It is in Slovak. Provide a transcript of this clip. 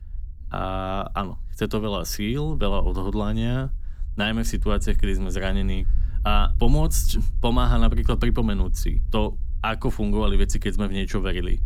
A áno, chce to veľa síl, veľa odhodlania, najmä v situáciách, kedy sme zranení. A pomôcť pomáha napríklad pripomenúť si to, ako fungovali veci, keď sme v niečo verili,